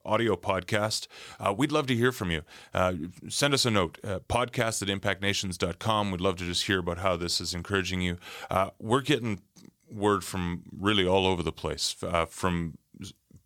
audio podcast, uh, we'd love to hear from you. Uh, send us a note uh, podcast at impactnations.com. We'd love to just hear about how this is encouraging you. Uh, we're getting Word from really all over the place, uh, from